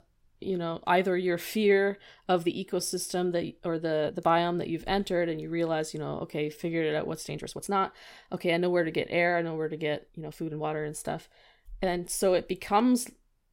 you know, either your fear of the ecosystem that or the the biome that you've entered, and you realize, you know, okay, figured it out. What's dangerous? What's not? Okay, I know where to get air. I know where to get, you know, food and water and stuff. And so it becomes,